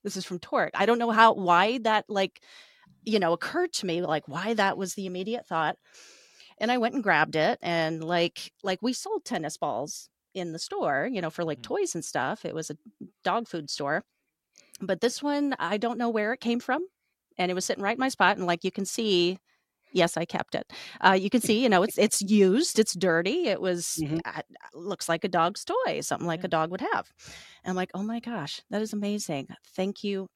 this is from torque i don't know how why that like you know occurred to me like why that was the immediate thought and i went and grabbed it and like like we sold tennis balls in the store you know for like mm-hmm. toys and stuff it was a dog food store but this one i don't know where it came from and it was sitting right in my spot and like you can see yes i kept it uh, you can see you know it's it's used it's dirty it was mm-hmm. uh, looks like a dog's toy something like mm-hmm. a dog would have and I'm like oh my gosh that is amazing thank you